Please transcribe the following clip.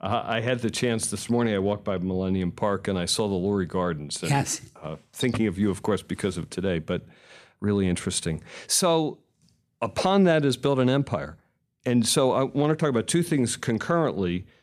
I had the chance this morning, I walked by Millennium Park and I saw the Lurie Gardens. And, yes. Uh, thinking of you, of course, because of today, but really interesting. So upon that is built an empire. And so I want to talk about two things concurrently.